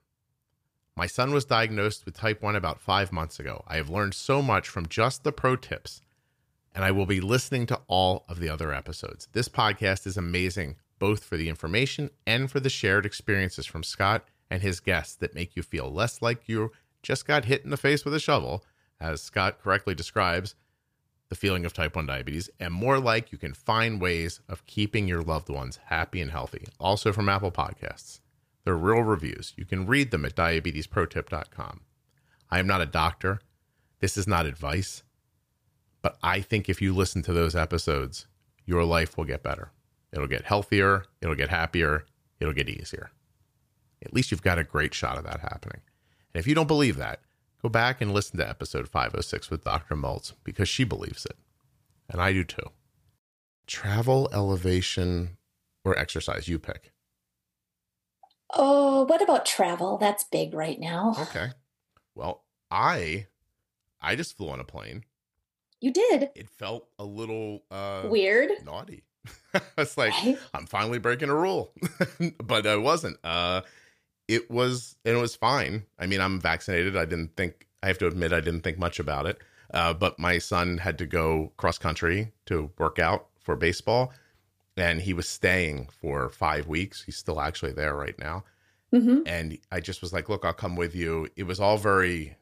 My son was diagnosed with type 1 about five months ago. I have learned so much from just the pro tips, and I will be listening to all of the other episodes. This podcast is amazing, both for the information and for the shared experiences from Scott and his guests that make you feel less like you just got hit in the face with a shovel, as Scott correctly describes the feeling of type 1 diabetes, and more like you can find ways of keeping your loved ones happy and healthy. Also from Apple Podcasts. They're real reviews. You can read them at diabetesprotip.com. I am not a doctor. This is not advice, but I think if you listen to those episodes, your life will get better. It'll get healthier. It'll get happier. It'll get easier. At least you've got a great shot of that happening. And if you don't believe that, go back and listen to episode 506 with Dr. Maltz because she believes it. And I do too. Travel, elevation, or exercise, you pick. Oh, what about travel? That's big right now. Okay. Well, I, I just flew on a plane. You did. It felt a little uh, weird, naughty. it's like right? I'm finally breaking a rule, but I wasn't. Uh, it was. And it was fine. I mean, I'm vaccinated. I didn't think. I have to admit, I didn't think much about it. Uh, but my son had to go cross country to work out for baseball. And he was staying for five weeks. He's still actually there right now. Mm-hmm. And I just was like, "Look, I'll come with you." It was all very